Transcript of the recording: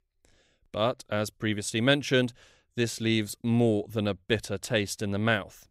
But as previously mentioned, this leaves more than a bitter taste in the mouth.